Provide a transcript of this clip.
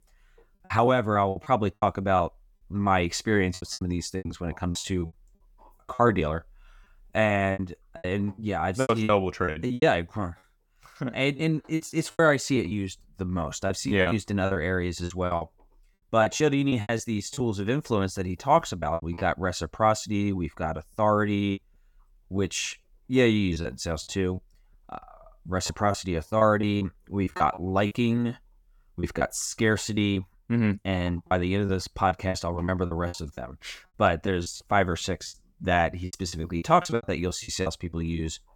However, I will probably talk about my experience with some of these things when it comes to car dealer. And and yeah, I've the most noble it, trade. Yeah, and, and it's it's where I see it used the most. I've seen yeah. it used in other areas as well. But Cialdini has these tools of influence that he talks about. We've got reciprocity, we've got authority which yeah you use that in sales too uh, reciprocity authority we've got liking we've got scarcity mm-hmm. and by the end of this podcast i'll remember the rest of them but there's five or six that he specifically talks about that you'll see salespeople use